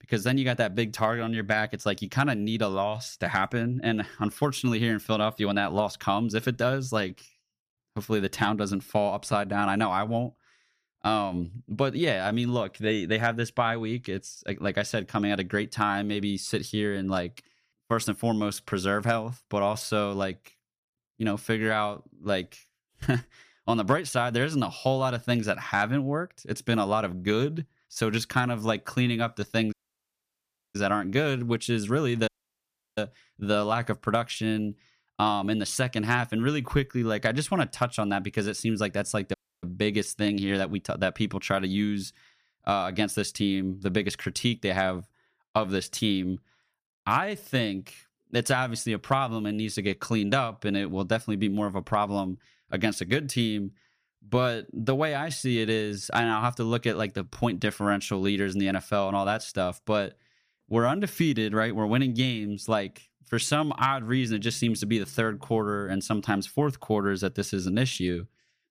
Because then you got that big target on your back. It's like you kind of need a loss to happen. And unfortunately, here in Philadelphia, when that loss comes, if it does, like hopefully the town doesn't fall upside down. I know I won't. Um, but yeah, I mean, look, they they have this bye week. It's like I said, coming at a great time. Maybe sit here and like first and foremost preserve health, but also like you know figure out like on the bright side, there isn't a whole lot of things that haven't worked. It's been a lot of good. So just kind of like cleaning up the things that aren't good, which is really the the lack of production um, in the second half. And really quickly, like I just want to touch on that because it seems like that's like the biggest thing here that we t- that people try to use uh, against this team, the biggest critique they have of this team. I think it's obviously a problem and needs to get cleaned up and it will definitely be more of a problem against a good team. But the way I see it is, and I'll have to look at like the point differential leaders in the NFL and all that stuff. But we're undefeated, right? We're winning games. Like for some odd reason, it just seems to be the third quarter and sometimes fourth quarters that this is an issue.